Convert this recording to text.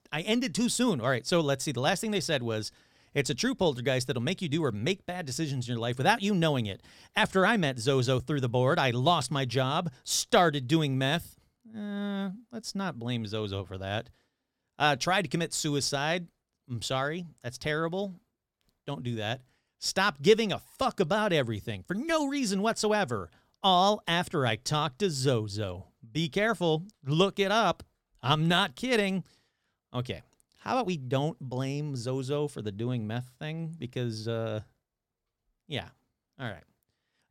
I ended too soon. All right. So let's see. The last thing they said was It's a true poltergeist that'll make you do or make bad decisions in your life without you knowing it. After I met Zozo through the board, I lost my job, started doing meth. Uh, let's not blame Zozo for that. Uh, tried to commit suicide. I'm sorry. That's terrible. Don't do that. Stop giving a fuck about everything for no reason whatsoever. All after I talk to Zozo. Be careful. Look it up. I'm not kidding. Okay. How about we don't blame Zozo for the doing meth thing? Because, uh, yeah. All right.